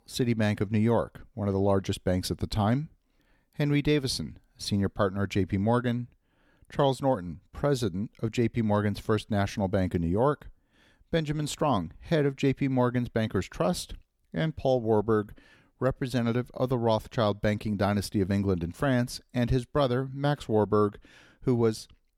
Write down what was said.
City Bank of New York, one of the largest banks at the time, Henry Davison, senior partner J.P. Morgan, Charles Norton, president of J.P. Morgan's First National Bank of New York, Benjamin Strong, head of J.P. Morgan's Bankers Trust, and Paul Warburg, representative of the Rothschild banking dynasty of England and France, and his brother Max Warburg, who was